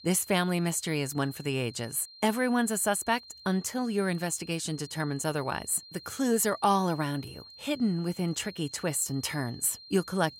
this family mystery is one for the ages. Everyone's a suspect until your investigation determines otherwise. The clues are all around you, hidden within tricky twists and turns. You'll collect